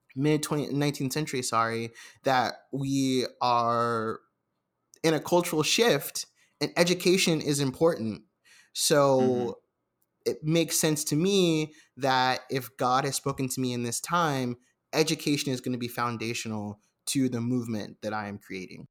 Mid 20, 19th century, sorry, that we are in a cultural shift and education is important. So mm-hmm. it makes sense to me that if God has spoken to me in this time, education is going to be foundational to the movement that I am creating.